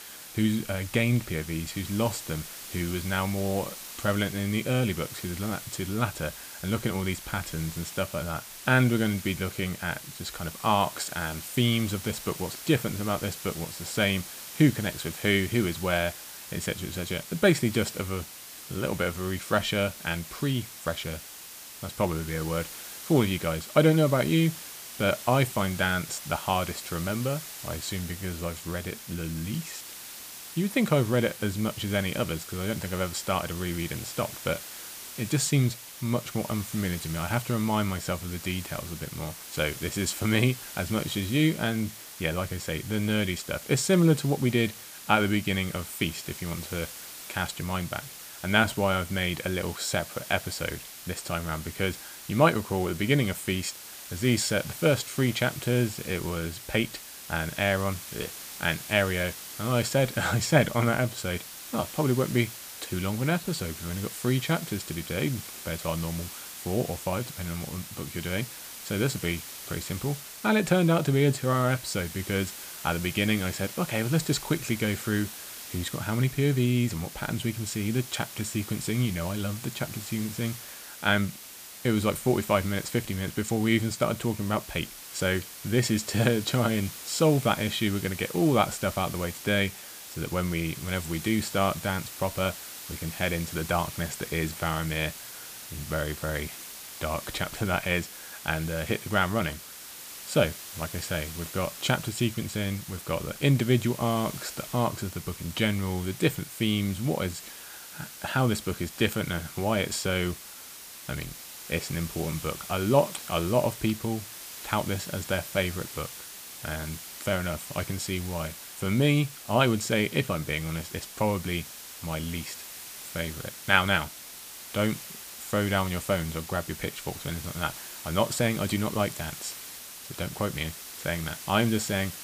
who's uh, gained POVs, who's lost them, who is now more. Prevalent in the early books to the, la- to the latter, and looking at all these patterns and stuff like that. And we're going to be looking at just kind of arcs and themes of this book what's the difference about this book, what's the same, who connects with who, who is where, etc. etc. Basically, just of a, a little bit of a refresher and pre-fresher that's probably a, a word for all of you guys. I don't know about you, but I find dance the hardest to remember. I assume because I've read it the least you'd think i've read it as much as any others because i don't think i've ever started a reread and stopped but it just seems much more unfamiliar to me i have to remind myself of the details a bit more so this is for me as much as you and yeah like i say the nerdy stuff is similar to what we did at the beginning of feast if you want to cast your mind back and that's why i've made a little separate episode this time around because you might recall at the beginning of feast as these set the first three chapters it was pate and aaron and Ariel. And I said, I said on that episode. Oh, it probably won't be too long of an episode. We've only got three chapters to do today, compared to our normal four or five, depending on what book you're doing. So this will be pretty simple. And it turned out to be a two-hour episode because at the beginning I said, "Okay, well let's just quickly go through who's got how many POVs and what patterns we can see." The chapter sequencing, you know, I love the chapter sequencing, and. Um, it was like 45 minutes, 50 minutes before we even started talking about Pate. So, this is to try and solve that issue. We're going to get all that stuff out of the way today so that when we, whenever we do start dance proper, we can head into the darkness that is Varamir, a very, very dark chapter that is, and uh, hit the ground running. So, like I say, we've got chapter sequencing, we've got the individual arcs, the arcs of the book in general, the different themes, What is, how this book is different, and why it's so, I mean, it's an important book. A lot, a lot of people tout this as their favourite book. And fair enough, I can see why. For me, I would say, if I'm being honest, it's probably my least favourite. Now, now, don't throw down your phones or grab your pitchforks or anything like that. I'm not saying I do not like dance. So don't quote me saying that. I'm just saying,